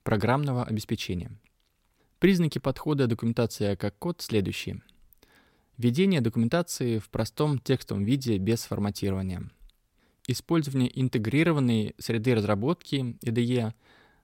программного обеспечения. Признаки подхода документации как код следующие. Введение документации в простом текстовом виде без форматирования. Использование интегрированной среды разработки IDE